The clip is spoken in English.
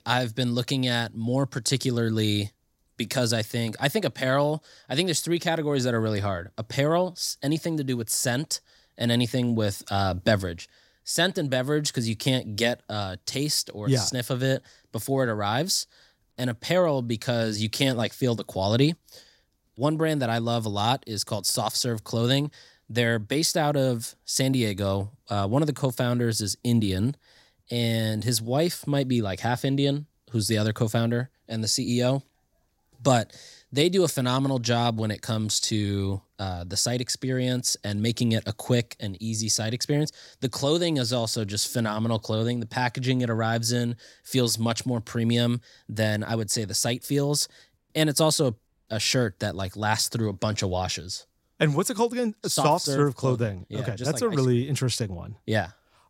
I've been looking at more particularly because I think I think apparel. I think there's three categories that are really hard: apparel, anything to do with scent, and anything with uh, beverage scent and beverage because you can't get a taste or a yeah. sniff of it before it arrives and apparel because you can't like feel the quality one brand that i love a lot is called soft serve clothing they're based out of san diego uh, one of the co-founders is indian and his wife might be like half indian who's the other co-founder and the ceo but they do a phenomenal job when it comes to uh, the site experience and making it a quick and easy site experience the clothing is also just phenomenal clothing the packaging it arrives in feels much more premium than i would say the site feels and it's also a, a shirt that like lasts through a bunch of washes and what's it called again soft serve clothing, clothing. Yeah, okay that's like, a really interesting one yeah